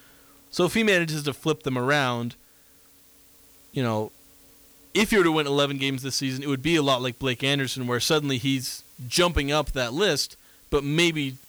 So if he manages to flip them around, you know, if he were to win 11 games this season, it would be a lot like Blake Anderson, where suddenly he's jumping up that list, but maybe